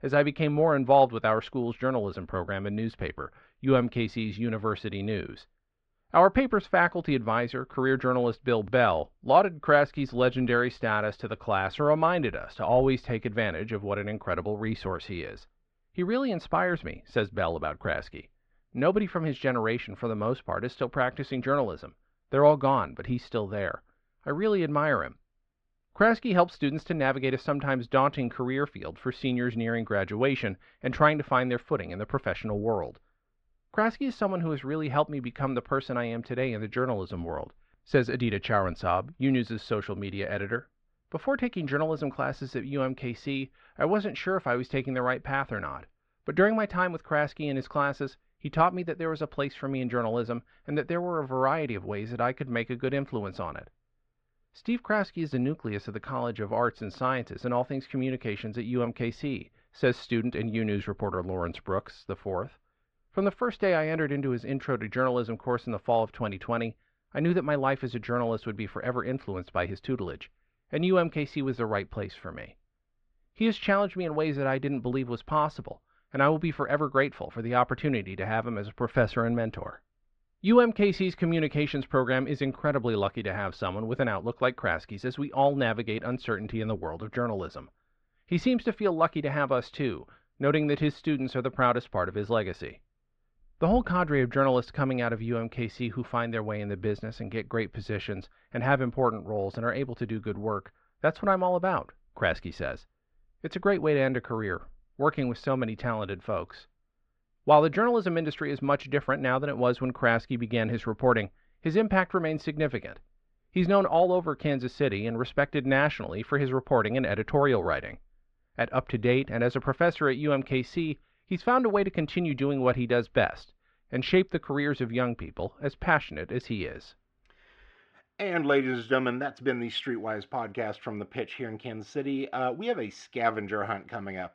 as I became more involved with our school's journalism program and newspaper, UMKC's University News. Our paper's faculty advisor, career journalist Bill Bell, lauded Kraske's legendary status to the class or reminded us to always take advantage of what an incredible resource he is. He really inspires me, says Bell about Kraski. Nobody from his generation, for the most part, is still practicing journalism. They're all gone, but he's still there. I really admire him. Kraski helps students to navigate a sometimes daunting career field for seniors nearing graduation and trying to find their footing in the professional world. Kraski is someone who has really helped me become the person I am today in the journalism world, says Adita Charansob, UNews' social media editor. Before taking journalism classes at UMKC, I wasn't sure if I was taking the right path or not, but during my time with Kraske and his classes, he taught me that there was a place for me in journalism and that there were a variety of ways that I could make a good influence on it. Steve Kraske is the nucleus of the College of Arts and Sciences and All Things Communications at UMKC, says student and U News reporter Lawrence Brooks, the fourth. From the first day I entered into his Intro to Journalism course in the fall of 2020, I knew that my life as a journalist would be forever influenced by his tutelage. And UMKC was the right place for me. He has challenged me in ways that I didn't believe was possible, and I will be forever grateful for the opportunity to have him as a professor and mentor. UMKC's communications program is incredibly lucky to have someone with an outlook like Kraski's as we all navigate uncertainty in the world of journalism. He seems to feel lucky to have us too, noting that his students are the proudest part of his legacy. The whole cadre of journalists coming out of UMKC who find their way in the business and get great positions and have important roles and are able to do good work, that's what I'm all about, Kraski says. It's a great way to end a career, working with so many talented folks. While the journalism industry is much different now than it was when Kraski began his reporting, his impact remains significant. He's known all over Kansas City and respected nationally for his reporting and editorial writing. At Up to Date and as a professor at UMKC, He's found a way to continue doing what he does best and shape the careers of young people as passionate as he is. And, ladies and gentlemen, that's been the Streetwise Podcast from the pitch here in Kansas City. Uh, we have a scavenger hunt coming up.